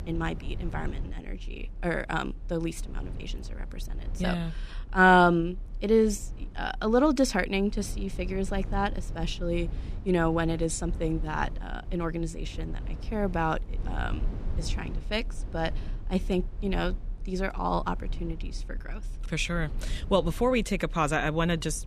in my beat environment and energy, or um, the least amount of Asians are represented. So yeah. um, it is uh, a little disheartening to see figures like that, especially, you know, when it is something that uh, an organization that I care about um, is trying to fix. But I think, you know, these are all opportunities for growth. For sure. Well, before we take a pause, I, I want to just